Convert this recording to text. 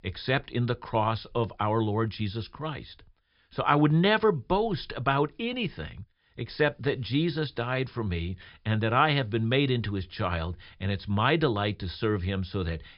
except in the cross of our Lord Jesus Christ. So, I would never boast about anything except that Jesus died for me and that I have been made into his child, and it's my delight to serve him so that